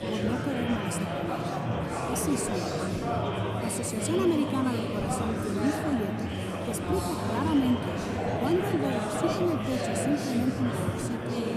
por no querer molestar a nadie. Así somos. La Asociación Americana del Corazón tiene un folleto que explica claramente cuando el dolorcito en el pecho es simplemente un dolorcito.